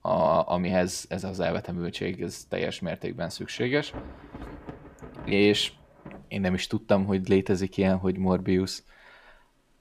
a, amihez ez az elvetemültség ez teljes mértékben szükséges. És én nem is tudtam, hogy létezik ilyen, hogy Morbius.